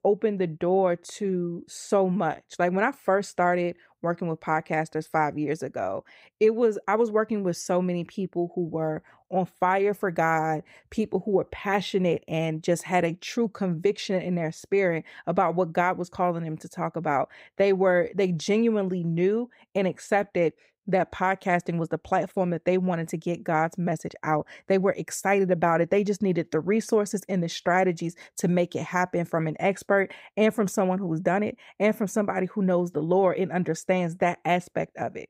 opened the door to so much. Like when i first started working with podcasters 5 years ago, it was i was working with so many people who were on fire for god, people who were passionate and just had a true conviction in their spirit about what god was calling them to talk about. They were they genuinely knew and accepted that podcasting was the platform that they wanted to get God's message out. They were excited about it. They just needed the resources and the strategies to make it happen from an expert and from someone who's done it and from somebody who knows the Lord and understands that aspect of it